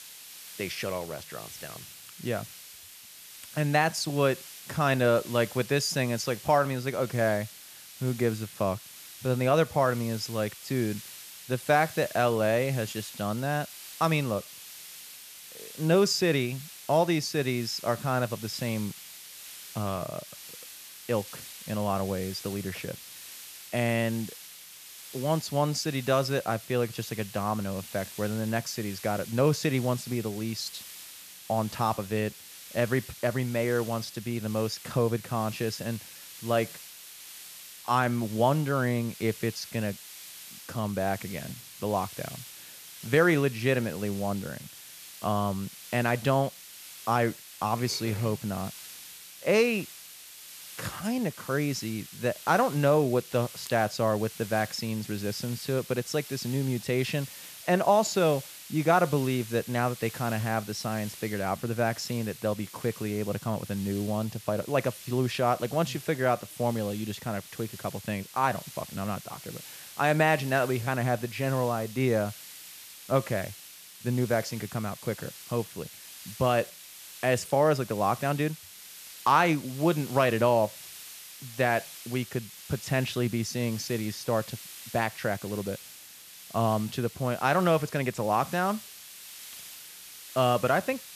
they shut all restaurants down, yeah. And that's what kind of like with this thing. It's like part of me is like, okay, who gives a fuck, but then the other part of me is like, dude, the fact that LA has just done that. I mean, look, no city, all these cities are kind of of the same, uh, ilk in a lot of ways. The leadership and once one city does it, I feel like it's just like a domino effect where then the next city's got it. no city wants to be the least on top of it every every mayor wants to be the most covid conscious and like I'm wondering if it's gonna come back again the lockdown very legitimately wondering um and i don't i obviously hope not a kind of crazy that i don't know what the stats are with the vaccine's resistance to it but it's like this new mutation and also you gotta believe that now that they kinda have the science figured out for the vaccine that they'll be quickly able to come up with a new one to fight like a flu shot like once you figure out the formula you just kinda tweak a couple things i don't fucking i'm not a doctor but i imagine now that we kinda have the general idea okay the new vaccine could come out quicker hopefully but as far as like the lockdown dude i wouldn't write it off that we could potentially be seeing cities start to backtrack a little bit um, to the point i don't know if it's going to get to lockdown uh, but i think